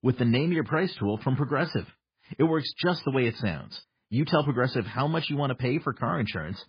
with the name your price tool from Progressive. It works just the way it sounds. You tell Progressive how much you want to pay for car insurance,